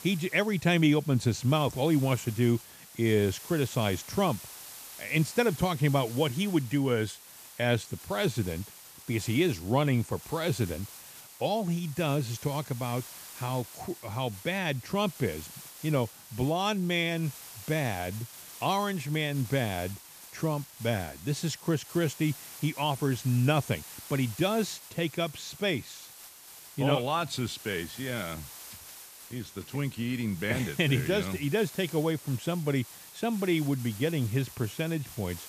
He, every time he opens his mouth, all he wants to do is criticize Trump. Instead of talking about what he would do as as the president because he is running for president, all he does is talk about how how bad Trump is. You know blonde man bad, orange man bad, Trump bad. This is Chris Christie. He offers nothing, but he does take up space. You know, oh, lots of space. Yeah, he's the Twinkie eating bandit. And there, he does you know? he does take away from somebody. Somebody would be getting his percentage points